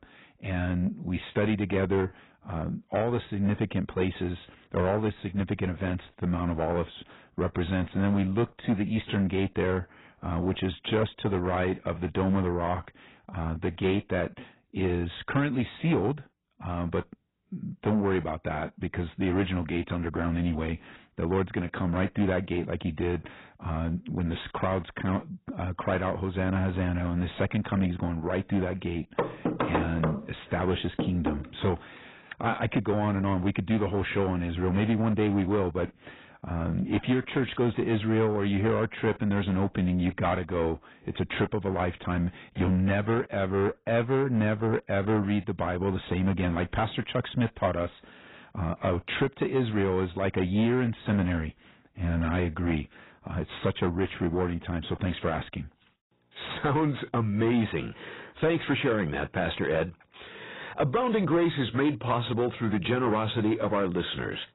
and we study together um, all the significant places or all the significant events that the mount of olives represents and then we look to the eastern gate there uh, which is just to the right of the dome of the rock uh, the gate that is currently sealed uh, but don't worry about that because the original gate's underground anyway. The Lord's going to come right through that gate, like He did uh, when the crowds count, uh, cried out, Hosanna, Hosanna. And the second coming is going right through that gate and establish His kingdom. So I, I could go on and on. We could do the whole show on Israel. Maybe one day we will, but. Um, if your church goes to Israel or you hear our trip and there's an opening, you got to go. It's a trip of a lifetime. You'll never, ever, ever, never, ever read the Bible the same again. Like Pastor Chuck Smith taught us, uh, a trip to Israel is like a year in seminary. And I agree. Uh, it's such a rich, rewarding time. So thanks for asking. Sounds amazing. Thanks for sharing that, Pastor Ed. Abounding grace is made possible through the generosity of our listeners.